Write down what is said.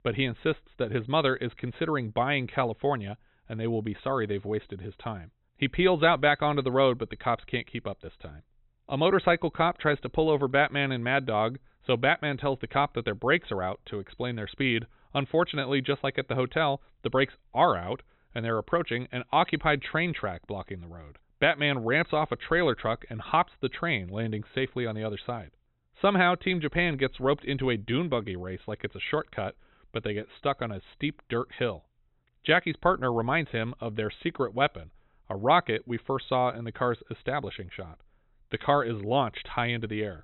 but he insists that his mother is considering buying California and they will be sorry they've wasted his time. He peels out back onto the road, but the cops can't keep up this time. A motorcycle cop tries to pull over Batman and Mad Dog, so Batman tells the cop that their brakes are out to explain their speed. Unfortunately, just like at the hotel, the brakes are out and they're approaching an occupied train track blocking the road. Batman ramps off a trailer truck and hops the train, landing safely on the other side. Somehow Team Japan gets roped into a dune buggy race like it's a shortcut, but they get stuck on a steep dirt hill. Jackie's partner reminds him of their secret weapon, a rocket we first saw in the car's establishing shot. The car is launched high into the air.